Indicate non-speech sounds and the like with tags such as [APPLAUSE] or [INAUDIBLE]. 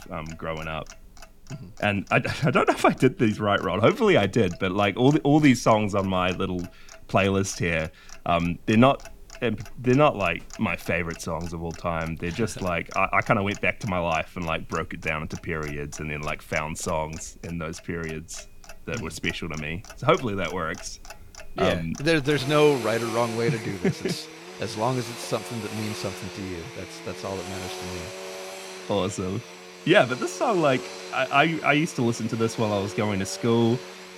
um, growing up. Mm-hmm. And I, I don't know if I did these right, Rod. Hopefully I did, but like all the, all these songs on my little playlist here, um they're not. And they're not like my favorite songs of all time. They're just like I, I kind of went back to my life and like broke it down into periods and then like found songs in those periods that mm. were special to me. So hopefully that works. Yeah. Um, there, there's no right or wrong way to do this it's, [LAUGHS] as long as it's something that means something to you. that's that's all that matters to me. Awesome. Yeah, but this song like I, I, I used to listen to this while I was going to school,